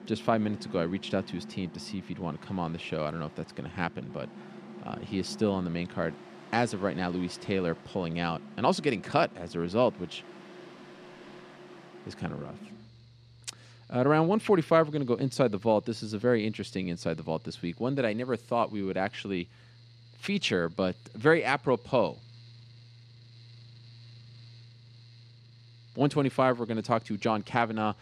just five minutes ago, I reached out to his team to see if he'd want to come on the show. I don't know if that's going to happen, but uh, he is still on the main card. As of right now, Luis Taylor pulling out and also getting cut as a result, which is kind of rough at around 1.45, we're going to go inside the vault. this is a very interesting inside the vault this week, one that i never thought we would actually feature, but very apropos. 1.25, we're going to talk to john kavanaugh,